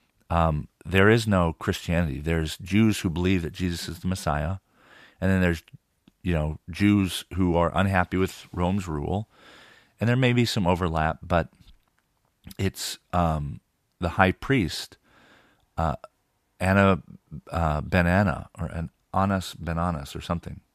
um there is no christianity there's jews who believe that jesus is the messiah and then there's you know jews who are unhappy with rome's rule and there may be some overlap but it's um the high priest uh anna uh, benanna or an ben or something